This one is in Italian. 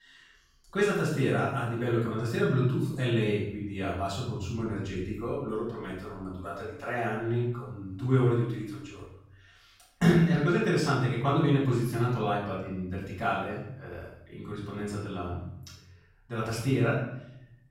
Questa tastiera ha di bello che è una tastiera Bluetooth LE, quindi a basso consumo energetico. Loro promettono una durata di 3 anni con 2 ore di utilizzo al giorno. E la cosa interessante è che quando viene posizionato l'iPad in verticale eh, in corrispondenza della, della tastiera,